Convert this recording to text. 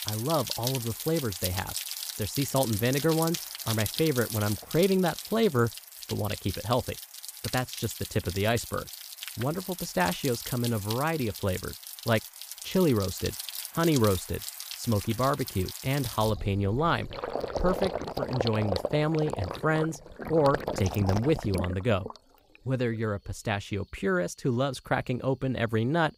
I love all of the flavors they have. Their sea salt and vinegar ones are my favorite when I'm craving that flavor, but want to keep it healthy. But that's just the tip of the iceberg. Wonderful pistachios come in a variety of flavors. Like chili roasted, honey roasted, smoky barbecue, and jalapeno lime, perfect for enjoying with family and friends or taking them with you on the go. Whether you're a pistachio purist who loves cracking open every nut